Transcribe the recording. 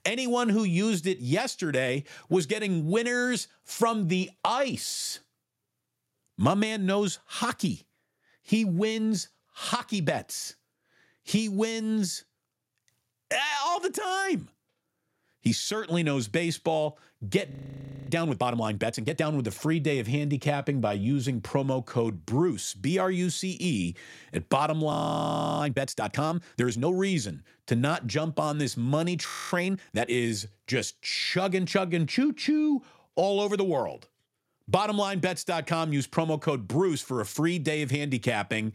Anyone who used it yesterday was getting winners from the ice. My man knows hockey, he wins hockey bets, he wins all the time. He certainly knows baseball. Get down with bottom line bets and get down with a free day of handicapping by using promo code BRUCE, B R U C E, at bottomlinebets.com. There is no reason to not jump on this money train that is just chugging, chugging, choo choo all over the world. Bottomlinebets.com. Use promo code BRUCE for a free day of handicapping.